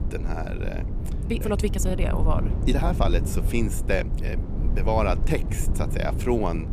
den här... Eh, Vi, förlåt, eh, vilka säger det och var? I det här fallet så finns det eh, bevarad text, så att säga, från